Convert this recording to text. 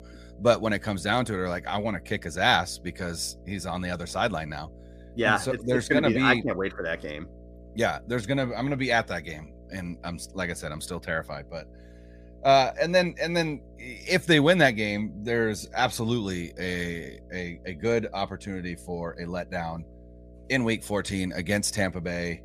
But when it comes down to it, they're like, I want to kick his ass because he's on the other sideline now. Yeah. And so it's, there's going to be, be, I can't wait for that game. Yeah. There's going to, I'm going to be at that game. And I'm like I said, I'm still terrified, but. Uh, and then, and then, if they win that game, there's absolutely a, a a good opportunity for a letdown in Week 14 against Tampa Bay